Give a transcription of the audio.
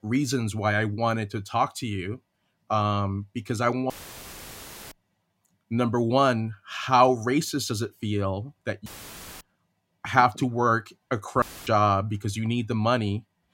reasons why I wanted to talk to you Um, because I want Number 1, how racist does it feel that have to work a crummy job because you need the money